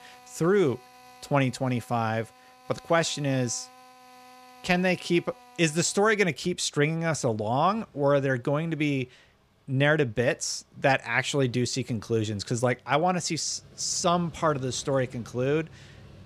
through 2025. But the question is, can they keep is the story going to keep stringing us along, or are there going to be narrative bits that actually do see conclusions? Because, like, I want to see s- some part of the story conclude